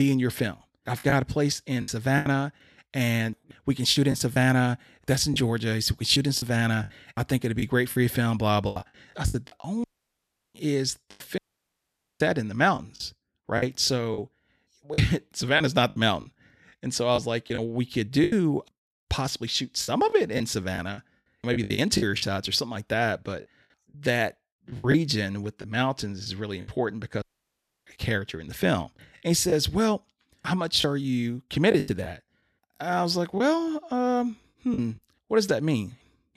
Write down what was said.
in your film. I've got a place in Savannah, and we can shoot in Savannah. That's in Georgia. So we shoot in Savannah. I think it'd be great for your film, blah, blah. I said, the only is the film set in the mountains, right? So Savannah's not the mountain. And so I was like, you know, we could do possibly shoot some of it in savannah maybe the interior shots or something like that but that region with the mountains is really important because like a character in the film and he says well how much are you committed to that i was like well um, hmm what does that mean